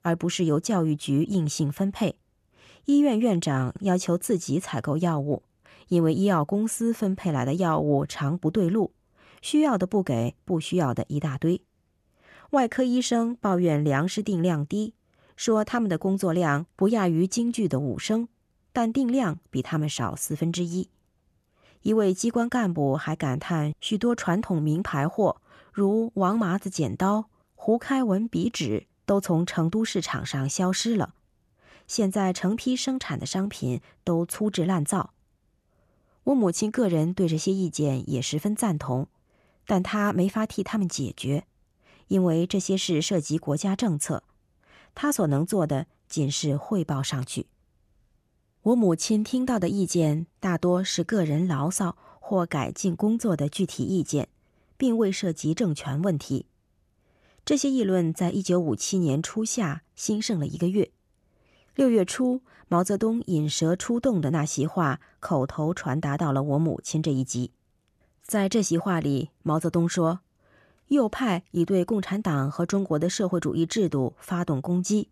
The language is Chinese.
而不是由教育局硬性分配。医院院长要求自己采购药物，因为医药公司分配来的药物常不对路，需要的不给，不需要的一大堆。外科医生抱怨粮食定量低，说他们的工作量不亚于京剧的五升但定量比他们少四分之一。一位机关干部还感叹：“许多传统名牌货，如王麻子剪刀、胡开文笔纸，都从成都市场上消失了。现在成批生产的商品都粗制滥造。”我母亲个人对这些意见也十分赞同，但她没法替他们解决，因为这些事涉及国家政策，她所能做的仅是汇报上去。我母亲听到的意见大多是个人牢骚或改进工作的具体意见，并未涉及政权问题。这些议论在一九五七年初夏兴盛了一个月。六月初，毛泽东引蛇出洞的那席话口头传达到了我母亲这一集。在这席话里，毛泽东说：“右派已对共产党和中国的社会主义制度发动攻击